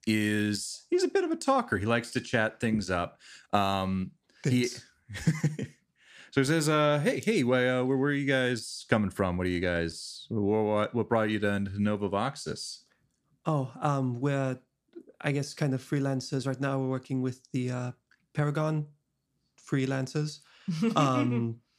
is he's a bit of a talker he likes to chat things up um he, so he says uh hey hey why, uh, where, where are you guys coming from what are you guys what what brought you to to Voxis?" oh um we're i guess kind of freelancers right now we're working with the uh, paragon freelancers um